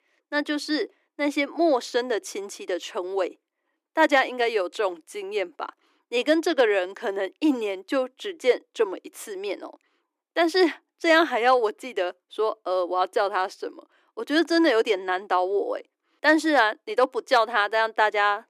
、欸，那就是那些陌生的亲戚的称谓。大家应该有这种经验吧？你跟这个人可能一年就只见这么一次面哦、喔，但是这样还要我记得说，呃，我要叫他什么？我觉得真的有点难倒我诶、欸。但是啊，你都不叫他，这样大家